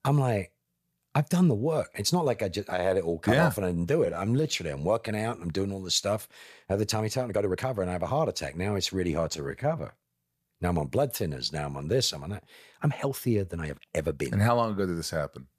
I'm like, I've done the work. It's not like I just I had it all cut yeah. off and I didn't do it. I'm literally I'm working out and I'm doing all this stuff. I have the tummy tout, and I go to recover and I have a heart attack. Now it's really hard to recover. Now I'm on blood thinners. Now I'm on this, I'm on that. I'm healthier than I have ever been. And how long ago did this happen?